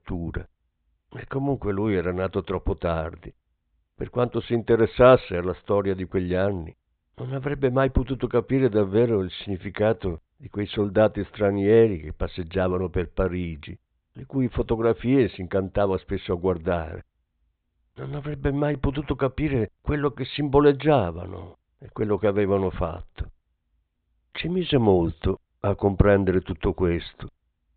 e comunque lui era nato troppo tardi. Per quanto si interessasse alla storia di quegli anni, non avrebbe mai potuto capire davvero il significato di quei soldati stranieri che passeggiavano per Parigi, le cui fotografie si incantava spesso a guardare. Non avrebbe mai potuto capire quello che simboleggiavano e quello che avevano fatto. Ci mise molto a comprendere tutto questo,